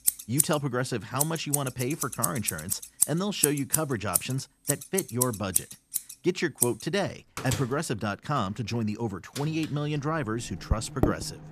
You tell Progressive how much you want to pay for car insurance, and they'll show you coverage options that fit your budget. Get your quote today at progressive.com to join the over 28 million drivers who trust Progressive.